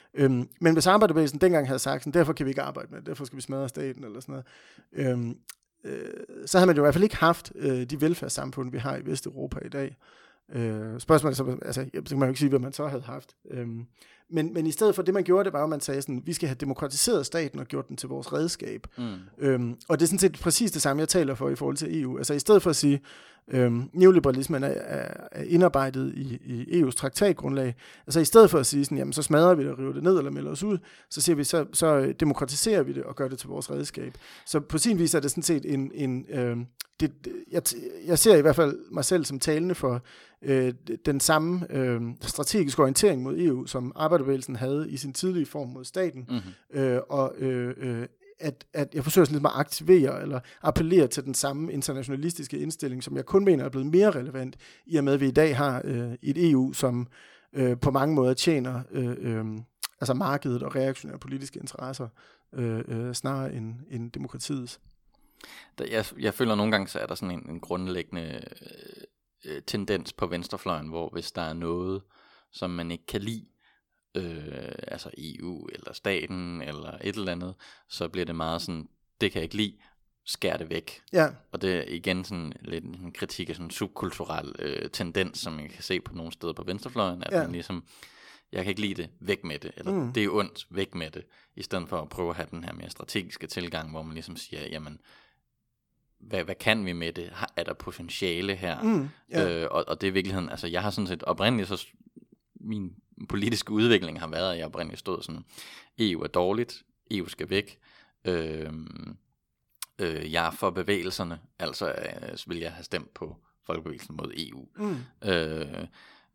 men hvis arbejdebevægelsen dengang havde sagt, sådan, derfor kan vi ikke arbejde med det, derfor skal vi smadre staten, eller sådan noget, øh, øh, så havde man jo i hvert fald ikke haft øh, de velfærdssamfund, vi har i Vesteuropa i dag. Uh, så, altså så kan man jo ikke sige, hvad man så havde haft um, men, men i stedet for det man gjorde det var at man sagde sådan, vi skal have demokratiseret staten og gjort den til vores redskab mm. um, og det er sådan set præcis det samme, jeg taler for i forhold til EU, altså i stedet for at sige Øhm, neoliberalismen er, er, er indarbejdet i, i EU's traktatgrundlag. Altså i stedet for at sige sådan, jamen så smadrer vi det og river det ned eller melder os ud, så, vi så, så demokratiserer vi det og gør det til vores redskab. Så på sin vis er det sådan set en... en øh, det, jeg, jeg ser i hvert fald mig selv som talende for øh, den samme øh, strategiske orientering mod EU, som arbejderbevægelsen havde i sin tidlige form mod staten, mm-hmm. øh, og øh, øh, at, at jeg forsøger sådan lidt mere at aktivere eller appellere til den samme internationalistiske indstilling, som jeg kun mener er blevet mere relevant, i og med at vi i dag har øh, et EU, som øh, på mange måder tjener øh, øh, altså markedet og reaktionære politiske interesser øh, øh, snarere end, end demokratiet. Jeg, jeg føler at nogle gange, at der er en, en grundlæggende tendens på venstrefløjen, hvor hvis der er noget, som man ikke kan lide, Øh, altså EU eller staten eller et eller andet, så bliver det meget sådan, det kan jeg ikke lide, skær det væk. Ja. Og det er igen sådan lidt en kritik af sådan en subkulturel øh, tendens, som man kan se på nogle steder på venstrefløjen, at ja. man ligesom, jeg kan ikke lide det, væk med det, eller mm. det er ondt, væk med det, i stedet for at prøve at have den her mere strategiske tilgang, hvor man ligesom siger, jamen, hvad hvad kan vi med det, har, er der potentiale her, mm. ja. øh, og, og det er i virkeligheden, altså jeg har sådan set oprindeligt så min politiske udvikling har været, at jeg oprindeligt stod sådan. EU er dårligt. EU skal væk. Øh, øh, jeg er for bevægelserne. Altså, så vil jeg have stemt på Folkebevægelsen mod EU. Mm. Øh,